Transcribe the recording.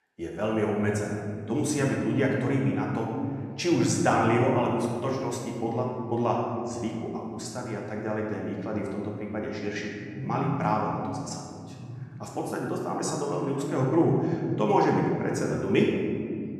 je veľmi obmedzené. To musia byť ľudia, ktorí by na to, či už zdanlivo alebo v skutočnosti podľa, podľa zvyku a ústavy a tak ďalej, ten výklad je v tomto prípade širší, mali právo na to zasadnúť. A v podstate dostávame sa do veľmi úzkeho kruhu. To môže byť predseda Dumy,